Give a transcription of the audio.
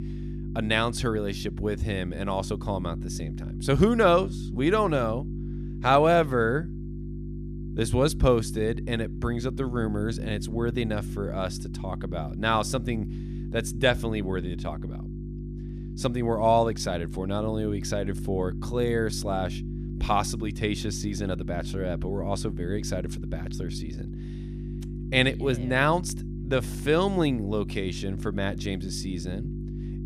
announce her relationship with him and also call him out at the same time. So who knows? We don't know. However, this was posted and it brings up the rumors and it's worthy enough for us to talk about. Now something that's definitely worthy to talk about. Something we're all excited for. Not only are we excited for Claire slash possibly Tasia season of The Bachelorette, but we're also very excited for the Bachelor season. And it was announced the filming location for Matt James's season.